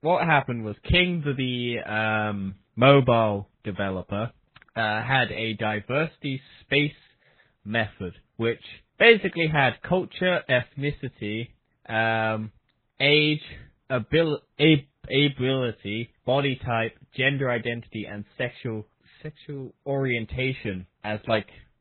What happened was King the, the um, mobile developer uh, had a diversity space method, which basically had culture, ethnicity, um, age, abil- ab- ability, body type, gender identity, and sexual sexual orientation as like